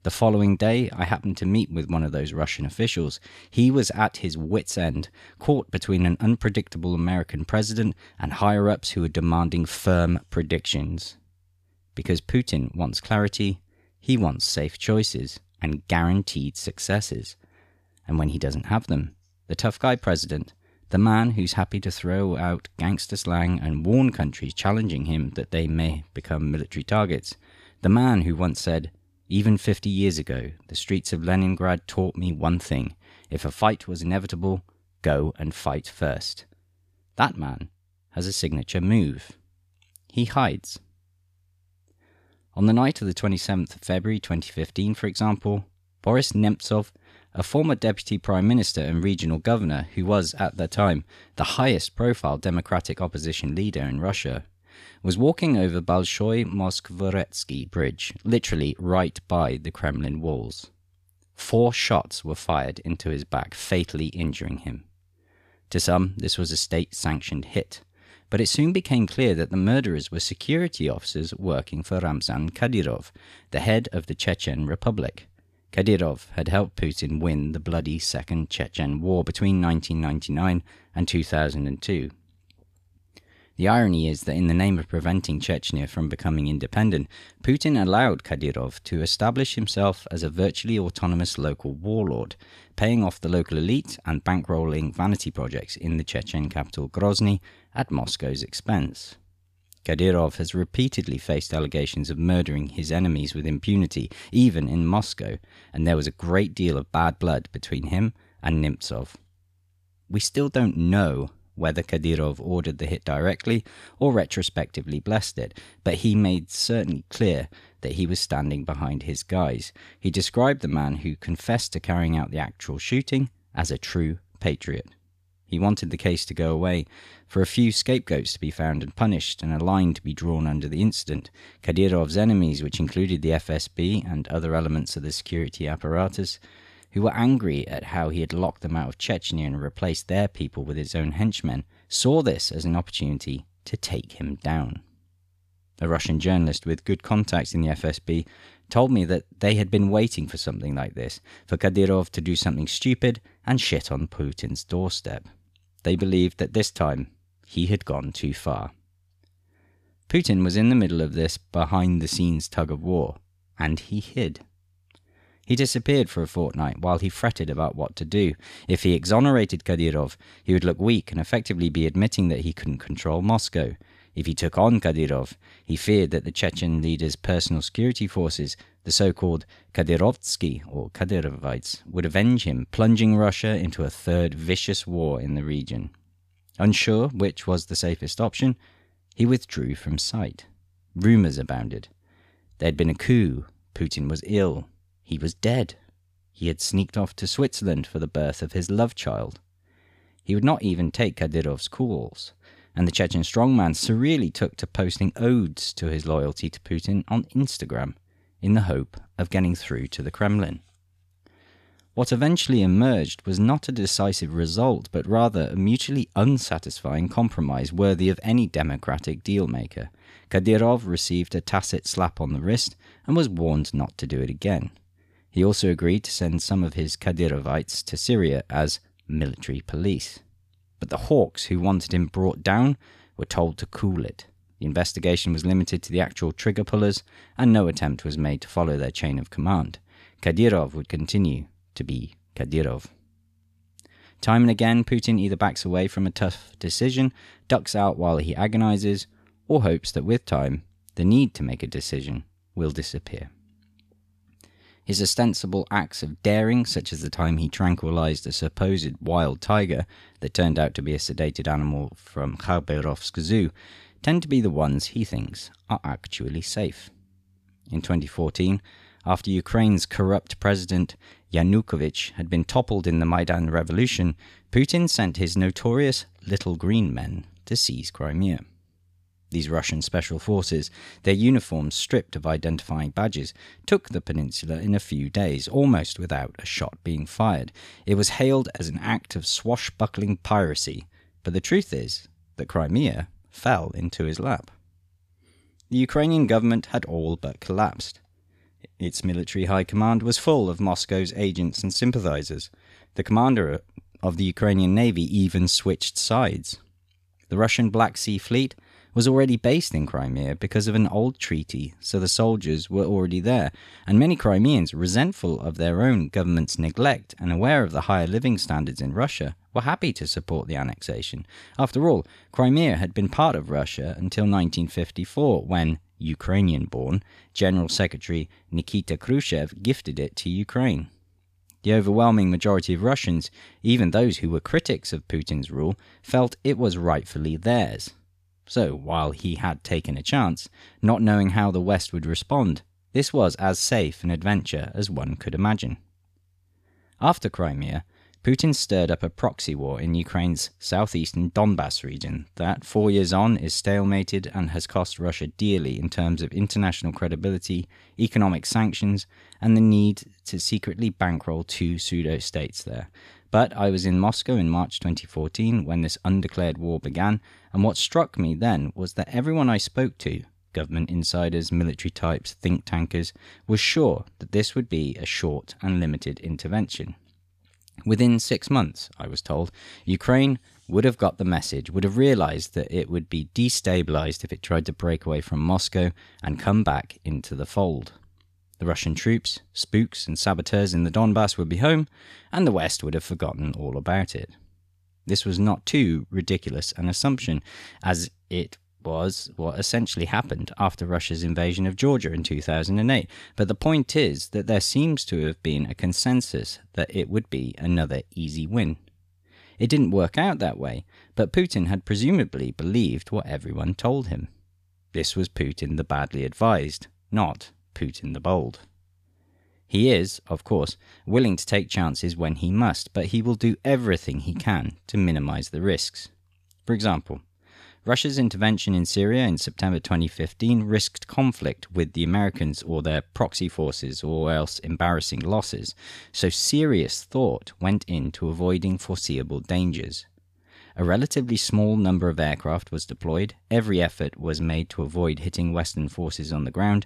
The following day, I happened to meet with one of those Russian officials. He was at his wits' end, caught between an unpredictable American president and higher ups who were demanding firm predictions. Because Putin wants clarity, he wants safe choices and guaranteed successes. And when he doesn't have them, the tough guy president. The man who's happy to throw out gangster slang and warn countries challenging him that they may become military targets, the man who once said, Even 50 years ago, the streets of Leningrad taught me one thing if a fight was inevitable, go and fight first. That man has a signature move. He hides. On the night of the 27th of February 2015, for example, Boris Nemtsov. A former deputy prime minister and regional governor, who was at the time the highest profile democratic opposition leader in Russia, was walking over Bolshoi Moskvoretsky Bridge, literally right by the Kremlin walls. Four shots were fired into his back, fatally injuring him. To some, this was a state sanctioned hit, but it soon became clear that the murderers were security officers working for Ramzan Kadyrov, the head of the Chechen Republic. Kadyrov had helped Putin win the bloody Second Chechen War between 1999 and 2002. The irony is that, in the name of preventing Chechnya from becoming independent, Putin allowed Kadyrov to establish himself as a virtually autonomous local warlord, paying off the local elite and bankrolling vanity projects in the Chechen capital Grozny at Moscow's expense. Kadyrov has repeatedly faced allegations of murdering his enemies with impunity even in Moscow and there was a great deal of bad blood between him and Nimtsov. We still don't know whether Kadyrov ordered the hit directly or retrospectively blessed it, but he made certainly clear that he was standing behind his guys. He described the man who confessed to carrying out the actual shooting as a true patriot. He wanted the case to go away, for a few scapegoats to be found and punished, and a line to be drawn under the incident. Kadyrov's enemies, which included the FSB and other elements of the security apparatus, who were angry at how he had locked them out of Chechnya and replaced their people with his own henchmen, saw this as an opportunity to take him down. A Russian journalist with good contacts in the FSB told me that they had been waiting for something like this, for Kadyrov to do something stupid and shit on Putin's doorstep. They believed that this time he had gone too far. Putin was in the middle of this behind the scenes tug of war, and he hid. He disappeared for a fortnight while he fretted about what to do. If he exonerated Kadyrov, he would look weak and effectively be admitting that he couldn't control Moscow. If he took on Kadyrov, he feared that the Chechen leader's personal security forces. The so called Kadyrovsky or Kadyrovites would avenge him, plunging Russia into a third vicious war in the region. Unsure which was the safest option, he withdrew from sight. Rumours abounded. There had been a coup. Putin was ill. He was dead. He had sneaked off to Switzerland for the birth of his love child. He would not even take Kadyrov's calls, and the Chechen strongman surreally took to posting odes to his loyalty to Putin on Instagram. In the hope of getting through to the Kremlin. What eventually emerged was not a decisive result, but rather a mutually unsatisfying compromise worthy of any democratic dealmaker. Kadyrov received a tacit slap on the wrist and was warned not to do it again. He also agreed to send some of his Kadyrovites to Syria as military police. But the hawks who wanted him brought down were told to cool it. The investigation was limited to the actual trigger pullers, and no attempt was made to follow their chain of command. Kadyrov would continue to be Kadyrov. Time and again, Putin either backs away from a tough decision, ducks out while he agonizes, or hopes that with time the need to make a decision will disappear. His ostensible acts of daring, such as the time he tranquilized a supposed wild tiger that turned out to be a sedated animal from Khabarovsk Zoo. Tend to be the ones he thinks are actually safe. In 2014, after Ukraine's corrupt president Yanukovych had been toppled in the Maidan revolution, Putin sent his notorious little green men to seize Crimea. These Russian special forces, their uniforms stripped of identifying badges, took the peninsula in a few days, almost without a shot being fired. It was hailed as an act of swashbuckling piracy. But the truth is that Crimea. Fell into his lap. The Ukrainian government had all but collapsed. Its military high command was full of Moscow's agents and sympathizers. The commander of the Ukrainian navy even switched sides. The Russian Black Sea Fleet. Was already based in Crimea because of an old treaty, so the soldiers were already there. And many Crimeans, resentful of their own government's neglect and aware of the higher living standards in Russia, were happy to support the annexation. After all, Crimea had been part of Russia until 1954, when Ukrainian born General Secretary Nikita Khrushchev gifted it to Ukraine. The overwhelming majority of Russians, even those who were critics of Putin's rule, felt it was rightfully theirs. So, while he had taken a chance, not knowing how the West would respond, this was as safe an adventure as one could imagine. After Crimea, Putin stirred up a proxy war in Ukraine's southeastern Donbass region that, four years on, is stalemated and has cost Russia dearly in terms of international credibility, economic sanctions, and the need to secretly bankroll two pseudo states there. But I was in Moscow in March 2014 when this undeclared war began, and what struck me then was that everyone I spoke to government insiders, military types, think tankers was sure that this would be a short and limited intervention. Within six months, I was told, Ukraine would have got the message, would have realized that it would be destabilized if it tried to break away from Moscow and come back into the fold. The Russian troops, spooks, and saboteurs in the Donbass would be home, and the West would have forgotten all about it. This was not too ridiculous an assumption, as it was what essentially happened after Russia's invasion of Georgia in 2008, but the point is that there seems to have been a consensus that it would be another easy win. It didn't work out that way, but Putin had presumably believed what everyone told him. This was Putin the badly advised, not. Putin the Bold. He is, of course, willing to take chances when he must, but he will do everything he can to minimize the risks. For example, Russia's intervention in Syria in September 2015 risked conflict with the Americans or their proxy forces, or else embarrassing losses, so serious thought went into avoiding foreseeable dangers. A relatively small number of aircraft was deployed, every effort was made to avoid hitting Western forces on the ground,